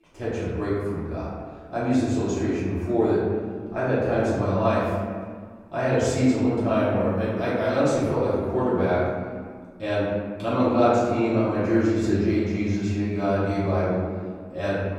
catch a break from God. I've used this illustration before that I've had times in my life. I had a season one time where I, I, I honestly felt like a quarterback, and I'm on God's team. My jersey says "Yay Jesus, Yay God, Yay Bible," and